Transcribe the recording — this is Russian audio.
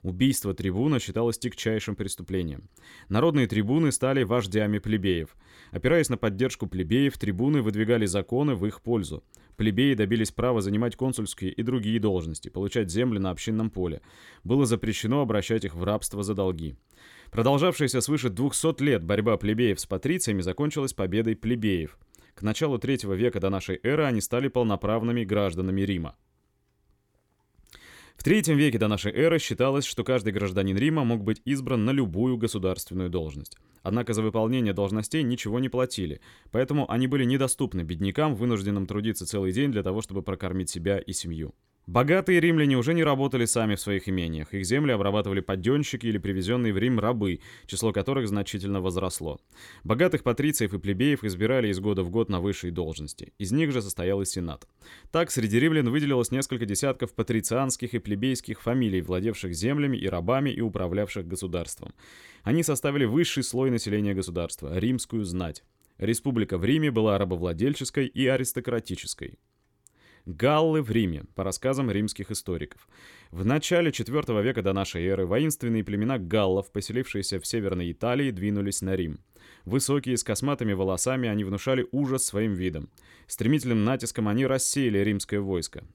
Убийство трибуна считалось тягчайшим преступлением. Народные трибуны стали вождями плебеев. Опираясь на поддержку плебеев, трибуны выдвигали законы в их пользу. Плебеи добились права занимать консульские и другие должности, получать земли на общинном поле. Было запрещено обращать их в рабство за долги. Продолжавшаяся свыше 200 лет борьба плебеев с патрициями закончилась победой плебеев. К началу третьего века до нашей эры они стали полноправными гражданами Рима. В III веке до нашей эры считалось, что каждый гражданин Рима мог быть избран на любую государственную должность, однако за выполнение должностей ничего не платили, поэтому они были недоступны бедникам, вынужденным трудиться целый день для того, чтобы прокормить себя и семью. Богатые римляне уже не работали сами в своих имениях. Их земли обрабатывали подденщики или привезенные в Рим рабы, число которых значительно возросло. Богатых патрициев и плебеев избирали из года в год на высшие должности. Из них же состоял и сенат. Так, среди римлян выделилось несколько десятков патрицианских и плебейских фамилий, владевших землями и рабами и управлявших государством. Они составили высший слой населения государства – римскую знать. Республика в Риме была рабовладельческой и аристократической. Галлы в Риме, по рассказам римских историков. В начале IV века до нашей эры воинственные племена галлов, поселившиеся в Северной Италии, двинулись на Рим. Высокие, с косматыми волосами, они внушали ужас своим видом. Стремительным натиском они рассеяли римское войско.